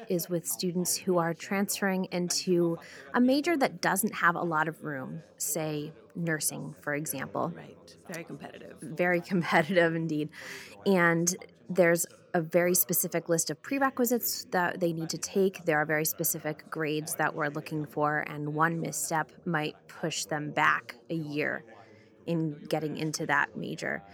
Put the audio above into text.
is with students who are transferring into a major that doesn't have a lot of room, say nursing, for example. Right, very competitive. Very competitive indeed. And there's a very specific list of prerequisites that they need to take. There are very specific grades that we're looking for, and one misstep might push them back a year in getting into that major.